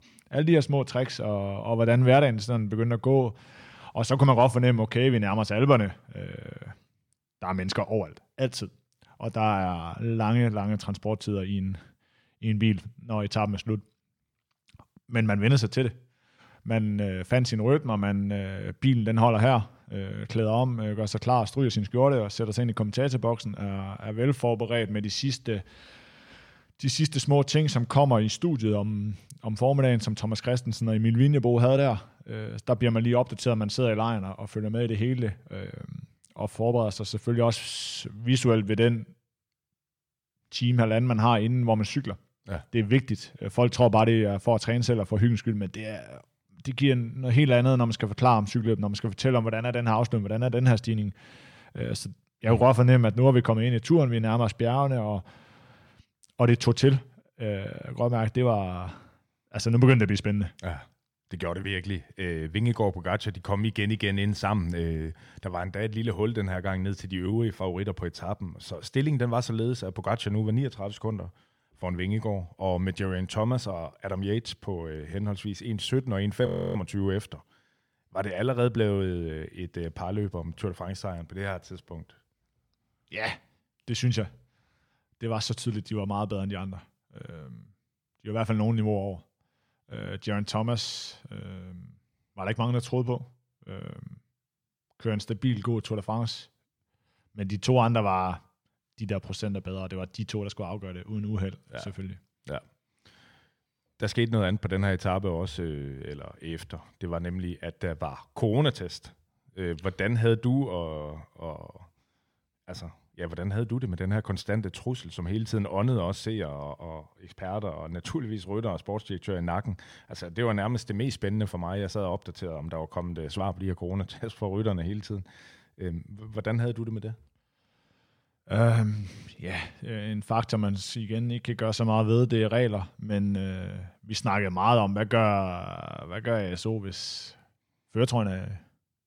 alle de her små tricks, og, og hvordan hverdagen begynder at gå. Og så kunne man godt fornemme, okay, vi nærmer os alberne. Uh, der er mennesker overalt. Altid. Og der er lange, lange transporttider i en i en bil når i er slut. Men man vender sig til det. Man øh, fandt sin rytme, man øh, bilen den holder her, øh, klæder om, øh, gør sig klar, stryger sin skjorte og sætter sig ind i kommentatorboksen er er velforberedt med de sidste de sidste små ting som kommer i studiet om om formiddagen som Thomas Christensen og Emil Vignebo havde der. Øh, der bliver man lige opdateret, at man sidder i lejren og, og følger med i det hele øh, og forbereder sig selvfølgelig også visuelt ved den teamhallen man har inden hvor man cykler Ja. Det er vigtigt. Folk tror bare, det er for at træne selv og for hyggens skyld, men det, er, det giver noget helt andet, når man skal forklare om cykeløbet, når man skal fortælle om, hvordan er den her afslutning, hvordan er den her stigning. Så jeg kunne godt fornemme, at nu er vi kommet ind i turen, vi er nærmere og, og det tog til. Jeg mærke, det var... Altså, nu begyndte det at blive spændende. Ja, det gjorde det virkelig. Øh, Vinge går på Gacha, de kom igen igen ind sammen. Øh, der var en endda et lille hul den her gang ned til de øvrige favoritter på etappen. Så stillingen den var således, at Pogaccia nu var 39 sekunder. For en vingegård, og med Thomas og Adam Yates på øh, henholdsvis 1.17 og 1.25 efter. Var det allerede blevet et, et, et parløb om Tour de France-sejren på det her tidspunkt? Ja, yeah, det synes jeg. Det var så tydeligt, at de var meget bedre end de andre. Øh, de var i hvert fald nogen niveau over. Øh, Jerrion Thomas øh, var der ikke mange, der troede på. Øh, Kører en stabil, god Tour de France. Men de to andre var de der procenter bedre, og det var de to, der skulle afgøre det, uden uheld, ja, selvfølgelig. Ja. Der skete noget andet på den her etape også, øh, eller efter. Det var nemlig, at der var coronatest. Øh, hvordan havde du og, og altså, ja, hvordan havde du det med den her konstante trussel, som hele tiden åndede også se og, og, eksperter, og naturligvis rytter og sportsdirektør i nakken? Altså, det var nærmest det mest spændende for mig. Jeg sad og opdaterede, om der var kommet svar på de her coronatest for rytterne hele tiden. Øh, hvordan havde du det med det? ja um, yeah, en faktor man siger igen ikke kan gøre så meget ved det er regler men øh, vi snakkede meget om hvad gør hvad gør så hvis er